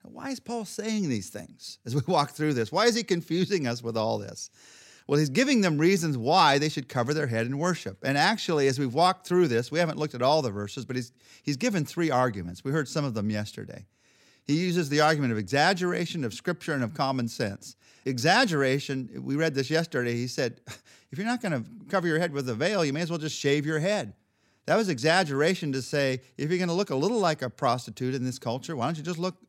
Why is Paul saying these things as we walk through this? Why is he confusing us with all this? Well, he's giving them reasons why they should cover their head in worship. And actually, as we've walked through this, we haven't looked at all the verses, but he's he's given three arguments. We heard some of them yesterday. He uses the argument of exaggeration, of scripture, and of common sense. Exaggeration, we read this yesterday. He said, if you're not going to cover your head with a veil, you may as well just shave your head. That was exaggeration to say if you're going to look a little like a prostitute in this culture, why don't you just look